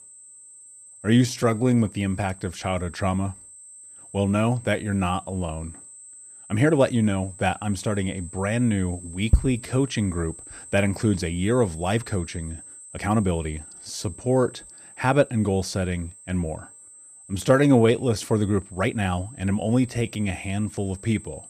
Are you struggling with the impact of childhood trauma? Well, know that you're not alone. I'm here to let you know that I'm starting a brand new weekly coaching group that includes a year of live coaching, accountability, support, habit and goal setting, and more. I'm starting a waitlist for the group right now and I'm only taking a handful of people.